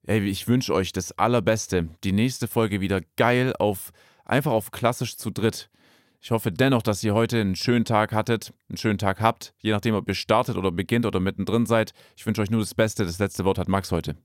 ey, ich wünsche euch das allerbeste. Die nächste Folge wieder geil auf einfach auf klassisch zu dritt. Ich hoffe dennoch, dass ihr heute einen schönen Tag hattet, einen schönen Tag habt, je nachdem, ob ihr startet oder beginnt oder mittendrin seid. Ich wünsche euch nur das Beste. Das letzte Wort hat Max heute.